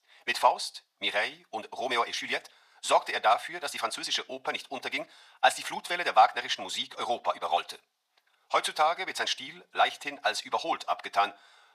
Mit Faust, Mireille und Romeo et Juliet, sorgte er dafür, dass die französische Oper nicht unterging, als die Flutwelle der wagnerischen Musik Europa überrollte. Heutzutage wird sein Stil leichthin als überholt abgetan.